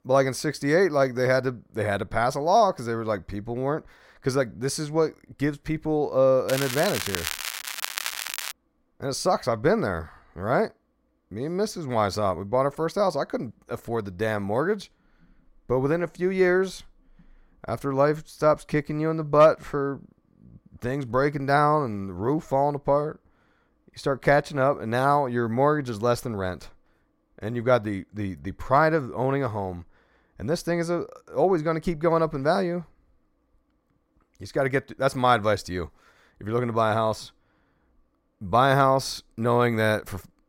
but like in 68 like they had to they had to pass a law because they were like people weren't because like this is what gives people uh, an advantage here and it sucks i've been there right me and mrs weisheit we bought our first house i couldn't afford the damn mortgage but within a few years after life stops kicking you in the butt for things breaking down and the roof falling apart you start catching up and now your mortgage is less than rent and you've got the, the, the pride of owning a home, and this thing is a, always going to keep going up in value. You just got to get that's my advice to you. If you're looking to buy a house, buy a house knowing that for